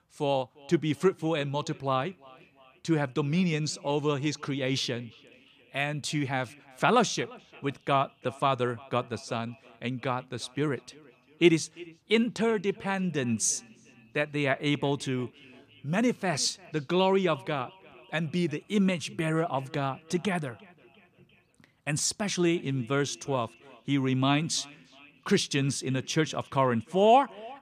for to be fruitful and multiply, to have dominions over his creation, and to have fellowship with God the Father, God the Son, and God the Spirit. It is interdependence that they are able to Manifest the glory of God and be the image bearer of God together. And especially in verse twelve, he reminds Christians in the church of Corinth. For